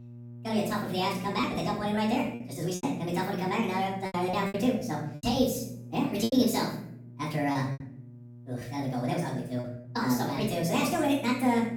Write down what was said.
going to be a tough one for the avs to come back but they dump one in right there just as we say it's going to be a tough one to come back and now they're up uh, they're down three two so taves yeah redeeming himself after uh, oof, that other goal that was ugly too oh um, so bad three two so they have still in it not uh